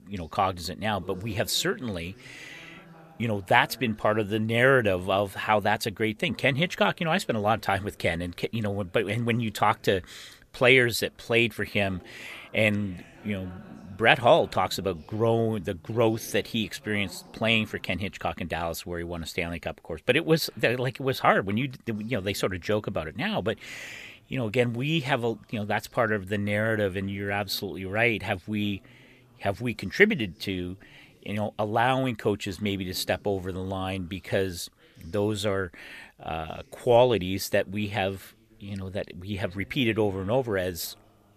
you know, cognizant now, but we have certainly. You know that's been part of the narrative of how that's a great thing. Ken Hitchcock. You know, I spent a lot of time with Ken, and Ken, you know, but and when you talk to players that played for him, and you know, Brett Hall talks about growing, the growth that he experienced playing for Ken Hitchcock in Dallas, where he won a Stanley Cup, of course. But it was like it was hard when you you know they sort of joke about it now. But you know, again, we have a you know that's part of the narrative, and you're absolutely right. Have we have we contributed to? You know, allowing coaches maybe to step over the line because those are uh, qualities that we have, you know, that we have repeated over and over as